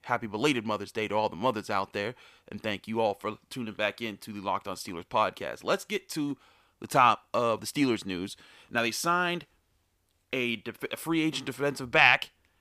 Happy belated Mother's Day to all the mothers out there and thank you all for tuning back in to the Locked On Steelers podcast. Let's get to the top of the Steelers news. Now they signed a, def- a free agent defensive back.